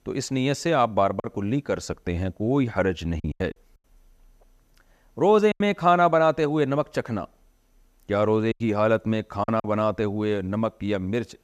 تو اس نیت سے آپ بار بار کلی کر سکتے ہیں کوئی حرج نہیں ہے روزے میں کھانا بناتے ہوئے نمک چکھنا کیا روزے کی حالت میں کھانا بناتے ہوئے نمک یا مرچ